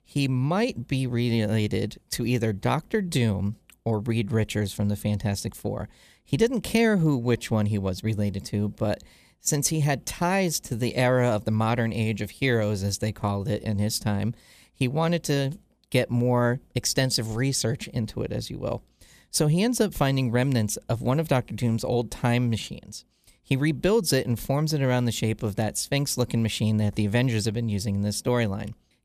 he might be related to either Doctor Doom. Or Reed Richards from the Fantastic Four. He didn't care who which one he was related to, but since he had ties to the era of the modern age of heroes, as they called it in his time, he wanted to get more extensive research into it, as you will. So he ends up finding remnants of one of Doctor Doom's old time machines. He rebuilds it and forms it around the shape of that Sphinx-looking machine that the Avengers have been using in this storyline.